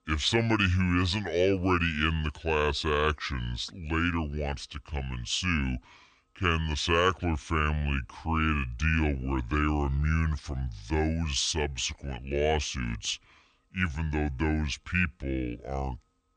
If somebody who isn't already in the class actions later wants to come and sue, can the Sackler family create a deal where they are immune from those subsequent lawsuits, even though those people aren't,